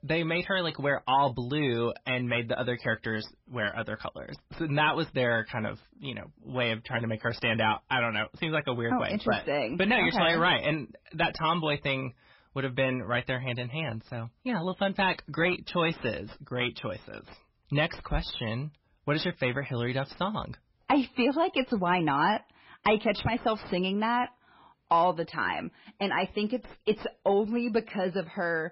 they made her like wear all blue and made the other characters wear other colors. so And that was their kind of, you know, way of trying to make her stand out. I don't know. It seems like a weird oh, way, interesting. but, but no, okay. you're totally right. And that tomboy thing would have been right there hand in hand. So yeah, a little fun fact. great choices, great choices. Next question. What is your favorite Hillary Duff song? I feel like it's "Why Not." I catch myself singing that all the time, and I think it's it's only because of her